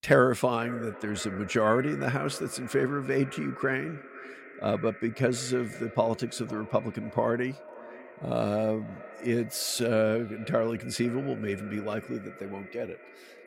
terrifying that there's a majority in the House that's in favor of aid to Ukraine. Uh, but because of the politics of the Republican Party, uh, it's uh, entirely conceivable, may even be likely, that they won't get it.